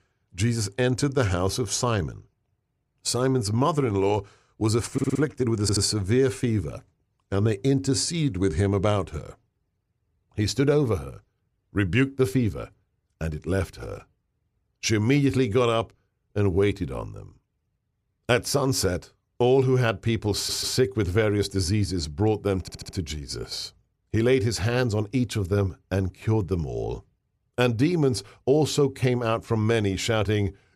Jesus entered the house of Simon. Simon's mother in law was afflicted with a severe fever, and they interceded with him about her. He stood over her, rebuked the fever, and it left her. She immediately got up and waited on them. At sunset, all who had people sick with various diseases brought them to Jesus. He laid his hands on each of them and cured them all. And demons also came out from many, shouting,